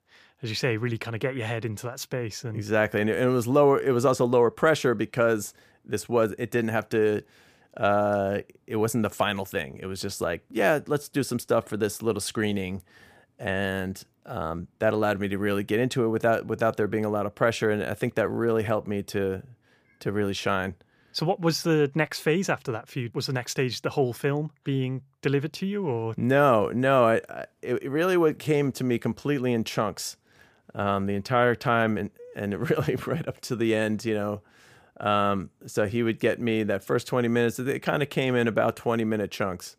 as you say, really kind of get your head into that space, and exactly, and it was lower. It was also lower pressure because this was. It didn't have to. Uh, it wasn't the final thing. It was just like, yeah, let's do some stuff for this little screening, and um, that allowed me to really get into it without without there being a lot of pressure. And I think that really helped me to to really shine. So, what was the next phase after that? Feud was the next stage. The whole film being delivered to you, or no, no. I, I, it really what came to me completely in chunks. Um, the entire time, and, and it really right up to the end, you know. Um, so he would get me that first twenty minutes. It kind of came in about twenty minute chunks,